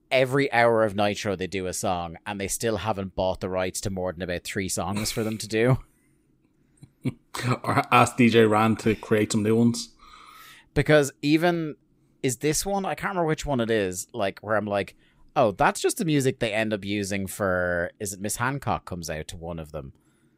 every hour of nitro they do a song and they still haven't bought the rights to more than about three songs for them to do or ask dj rand to create some new ones because even is this one i can't remember which one it is like where i'm like oh that's just the music they end up using for is it miss hancock comes out to one of them